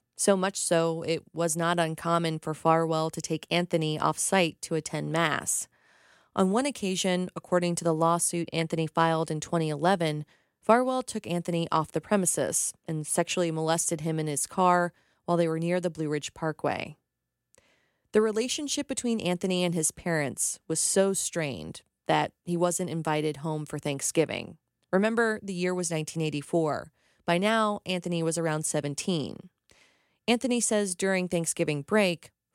so much so it was not uncommon for Farwell to take Anthony off site to attend Mass. On one occasion, according to the lawsuit Anthony filed in 2011, Farwell took Anthony off the premises and sexually molested him in his car while they were near the Blue Ridge Parkway. The relationship between Anthony and his parents was so strained that he wasn't invited home for Thanksgiving. Remember, the year was 1984. By now, Anthony was around 17. Anthony says during Thanksgiving break,